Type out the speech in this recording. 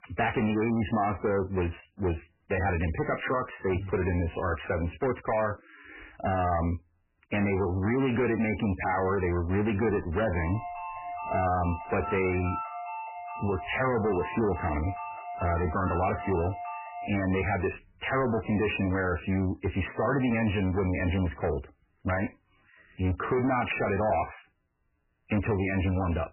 back in the '80s, Mazda was was they had it in pickup trucks. They mm-hmm. put it in this RX-7 sports car, um, and they were really good at making power. They were really good at revving, um, but they were terrible with fuel economy. Uh, they burned a lot of fuel, and they had this. Terrible condition where if you if you started the engine when the engine was cold, right, you could not shut it off until the engine warmed up,